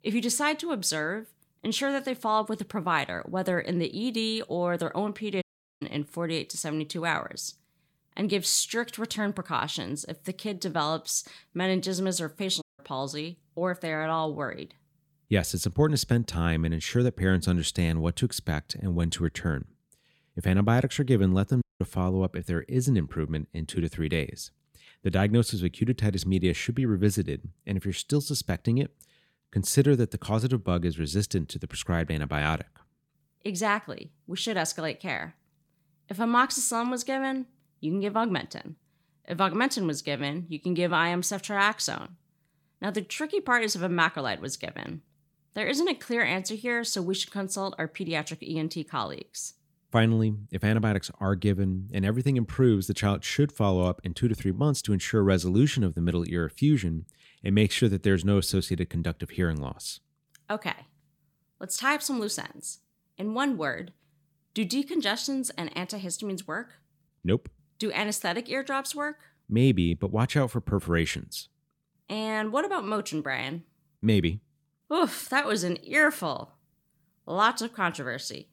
If you decide to observe, ensure that they follow up with a provider, whether in the ED or their own pediatrician, in 48 to 72 hours. And give strict return precautions if the kid develops meningismus or facial nerve palsy, or if they are at all worried. Yes, it's important to spend time and ensure that parents understand what to expect and when to return. If antibiotics are given, let them to follow up if there is an improvement in two to three days. The diagnosis of acute otitis media should be revisited, and if you're still suspecting it, consider that the causative bug is resistant to the prescribed antibiotic. Exactly, we should escalate care. If amoxicillin was given. You can give augmentin. If augmentin was given, you can give amoxicillin. Now, the tricky part is if a macrolide was given. There isn't a clear answer here, so we should consult our pediatric ENT colleagues. Finally, if antibiotics are given and everything improves, the child should follow up in two to three months to ensure resolution of the middle ear effusion and make sure that there is no associated conductive hearing loss. Okay, let's tie up some loose ends. In one word, do decongestants and antihistamines work? Nope. Do anesthetic eardrops work? Maybe, but watch out for perforations. And what about motion, Brian? Maybe. Oof, that was an earful. Lots of controversy.